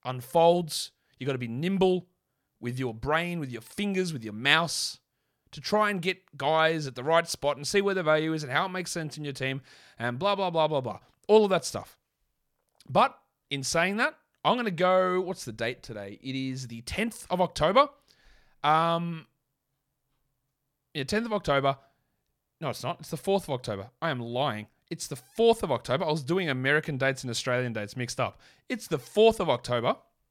unfolds. You've got to be nimble with your brain, with your fingers, with your mouse to try and get guys at the right spot and see where the value is and how it makes sense in your team and blah, blah, blah, blah, blah. All of that stuff. But in saying that, I'm going to go. What's the date today? It is the 10th of October. Um, yeah, 10th of October. No, it's not. It's the 4th of October. I am lying. It's the 4th of October. I was doing American dates and Australian dates mixed up. It's the 4th of October.